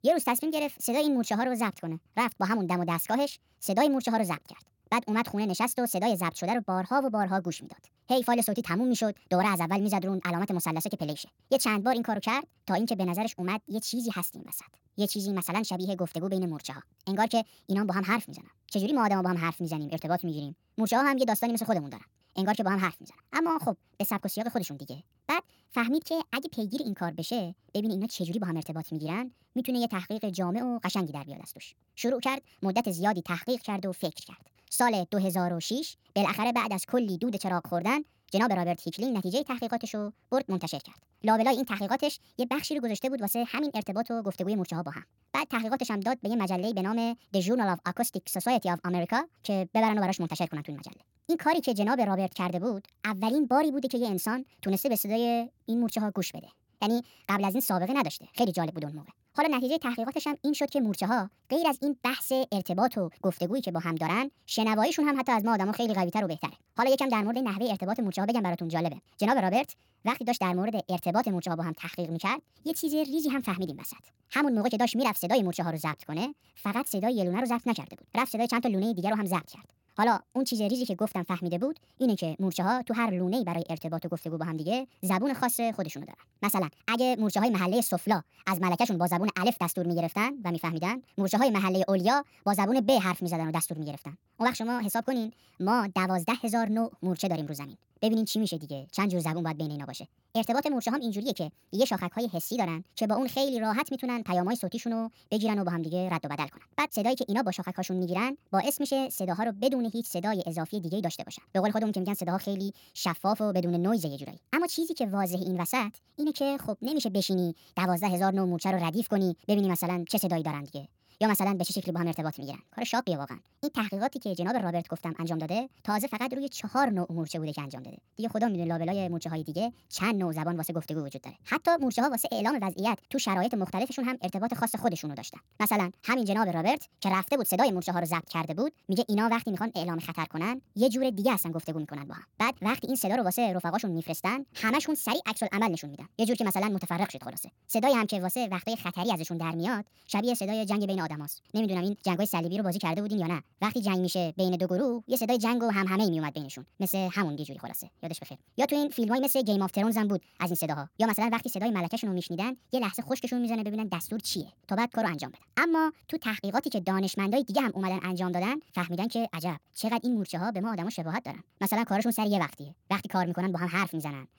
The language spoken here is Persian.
یه روز تصمیم گرفت صدای این مورچه رو ضبط کنه رفت با همون دم و دستگاهش صدای مورچه ها رو ضبط کرد. بعد اومد خونه نشست و صدای ضبط شده رو بارها و بارها گوش میداد. هی hey, فایل صوتی تموم میشد دوباره از اول میزد رون علامت مسلسه که پلیشه. یه چند بار این کارو کرد تا اینکه به نظرش اومد یه چیزی هست این وسط. یه چیزی مثلا شبیه گفتگو بین مورچه ها. انگار که اینام با هم حرف میزنن. چجوری ما آدما با هم حرف میزنیم ارتباط میگیریم موشاه هم یه داستانی مثل خودمون دارن انگار که با هم حرف میزنن اما خب به سبک و سیاق خودشون دیگه بعد فهمید که اگه پیگیر این کار بشه ببینه اینا چجوری با هم ارتباط میگیرن میتونه یه تحقیق جامع و قشنگی در بیاد از توش شروع کرد مدت زیادی تحقیق کرد و فکر کرد سال 2006 بالاخره بعد از کلی دود چراغ خوردن جناب رابرت هیکلینگ نتیجه تحقیقاتش منتشر کرد. لابلای این تحقیقاتش یه بخشی رو گذاشته بود واسه همین ارتباط و گفتگوی مرچه ها با هم. بعد تحقیقاتش هم داد به یه مجله به نام The Journal of Acoustic Society of America که ببرن و براش منتشر کنن تو این مجله. این کاری که جناب رابرت کرده بود اولین باری بوده که یه انسان تونسته به صدای این مرچه ها گوش بده. یعنی قبل از این سابقه نداشته. خیلی جالب بود اون موقع. حالا نتیجه تحقیقاتش هم این شد که مورچه ها غیر از این بحث ارتباط و گفتگویی که با هم دارن شنواییشون هم حتی از ما آدم ها خیلی قویتر تر و بهتره حالا یکم در مورد نحوه ارتباط مورچه ها بگم براتون جالبه جناب رابرت وقتی داشت در مورد ارتباط مورچه ها با هم تحقیق میکرد یه چیز ریزی هم فهمیدیم بسد همون موقع که داشت میرفت صدای مورچه ها رو ضبط کنه فقط صدای یه لونه رو ضبط نکرده بود رفت صدای چند تا لونه دیگر رو هم ضبط کرد حالا اون چیز ریزی که گفتم فهمیده بود اینه که مورچه ها تو هر لونه برای ارتباط و گفتگو با هم دیگه زبون خاص خودشونو دارن مثلا اگه مورچه های محله سفلا از ملکهشون با زبون الف دستور می گرفتن و میفهمیدن مورچه های محله اولیا با زبون ب حرف می زدن و دستور می گرفتن اون وقت شما حساب کنین ما دوازده هزار نوع مورچه داریم رو زمین ببینین چی میشه دیگه چند جور زبون باید بین اینا باشه ارتباط مورچه هم اینجوریه که یه شاخک های حسی دارن که با اون خیلی راحت میتونن پیام های صوتیشون رو بگیرن و با هم دیگه رد و بدل کنن بعد صدایی که اینا با شاخک هاشون میگیرن باعث میشه صداها رو بدون هیچ صدای اضافی دیگه ای داشته باشن به قول خودمون که میگن صداها خیلی شفاف و بدون نویز یه جورایی اما چیزی که واضح این وسط اینه که خب نمیشه بشینی دوازده هزار نو مورچه رو ردیف کنی ببینی مثلا چه صدایی دارن دیگه یا مثلا به چه شکلی با هم ارتباط میگیرن کار شاقیه واقعا این تحقیقاتی که جناب رابرت گفتم انجام داده تازه فقط روی چهار نوع مورچه بوده که انجام داده دیگه خدا میدونه لابلای مورچه های دیگه چند نوع زبان واسه گفتگو وجود داره حتی مورچه ها واسه اعلام وضعیت تو شرایط مختلفشون هم ارتباط خاص خودشونو داشتن مثلا همین جناب رابرت که رفته بود صدای مورچه ها رو ضبط کرده بود میگه اینا وقتی میخوان اعلام خطر کنن یه جور دیگه اصلا گفتگو میکنن با هم بعد وقتی این صدا رو واسه رفقاشون میفرستن همشون سریع عکس عمل نشون میدن یه جور که مثلا متفرق شد خلاصه صدای هم که واسه وقتای خطری ازشون در میاد شبیه صدای جنگ بین آدم نمیدونم این جنگ های سلیبی رو بازی کرده بودین یا نه وقتی جنگ میشه بین دو گروه یه صدای جنگ و همهمه ای می میومد بینشون مثل همون دیجوری خلاصه یادش بخیر یا تو این فیلم مثل گیم آف ترونز هم بود از این صداها یا مثلا وقتی صدای ملکشون رو میشنیدن یه لحظه خشکشون میزنه ببینن دستور چیه تا بعد انجام بدن اما تو تحقیقاتی که دانشمندای دیگه هم اومدن انجام دادن فهمیدن که عجب چقدر این مورچه ها به ما آدما شباهت دارن مثلا کارشون سر وقتیه وقتی کار میکنن با هم حرف میزنن